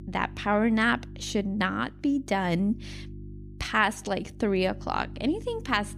that power nap should not be done past like three o'clock. Anything past